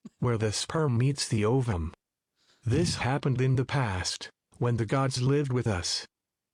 where the sperm meets the ovum. This mm. happened in the past. When the gods lived with us,